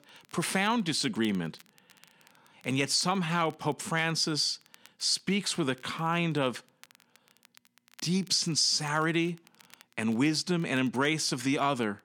profound disagreement, and yet somehow Pope Francis. Speaks with a kind of deep sincerity and wisdom and embrace of the other